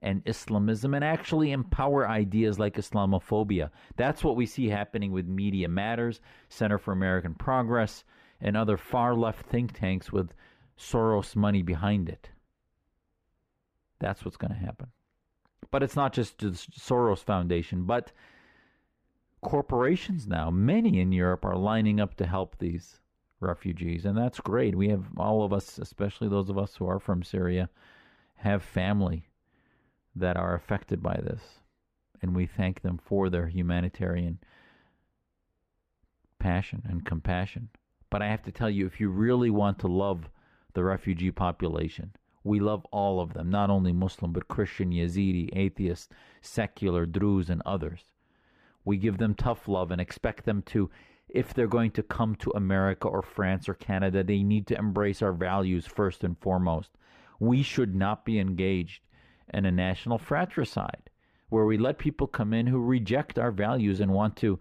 and Islamism and actually empower ideas like Islamophobia. That's what we see happening with Media Matters, Center for American Progress, and other far left think tanks with Soros money behind it. That's what's going to happen. But it's not just to the Soros Foundation, but Corporations now, many in Europe are lining up to help these refugees, and that's great. We have all of us, especially those of us who are from Syria, have family that are affected by this, and we thank them for their humanitarian passion and compassion. But I have to tell you, if you really want to love the refugee population, we love all of them, not only Muslim, but Christian, Yazidi, atheist, secular, Druze, and others. We give them tough love and expect them to, if they're going to come to America or France or Canada, they need to embrace our values first and foremost. We should not be engaged in a national fratricide where we let people come in who reject our values and want to